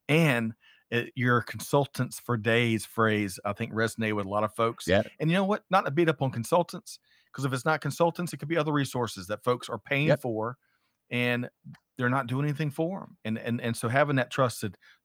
and it, your consultants for days phrase i think resonated with a lot of folks yeah and you know what not to beat up on consultants because if it's not consultants, it could be other resources that folks are paying yep. for, and they're not doing anything for them. And and and so having that trusted